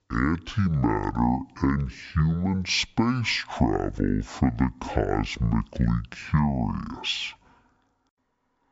Antimatter, and Human Space Travel for the Cosmically Curious.